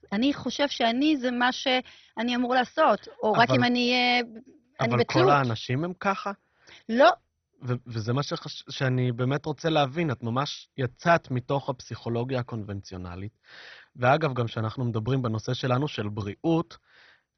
אני חושב שאני זה מה שאני אמור לעשות, או אבל, רק אם אני אהיה... אבל, אני אבל כל האנשים הם ככה? לא. ו- וזה מה שחש- שאני באמת רוצה להבין, את ממש יצאת מתוך הפסיכולוגיה הקונבנציונלית. ואגב, גם כשאנחנו מדברים בנושא שלנו של בריאות,